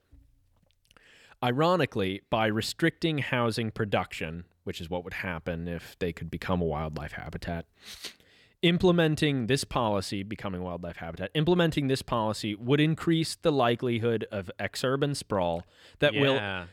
Ironically, by restricting housing production, which is what would happen if they could become a wildlife habitat, implementing this policy becoming wildlife habitat, implementing this policy would increase the likelihood of exurban sprawl that, yeah. will,